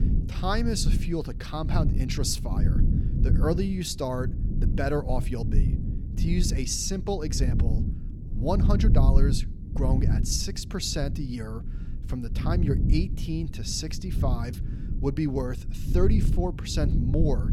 Time is the fuel to compound interest fire. The earlier you start, the better off you'll be. To use a simple example, $100 growing at 6% a year from the time you're 18 to 65 would be worth 34% more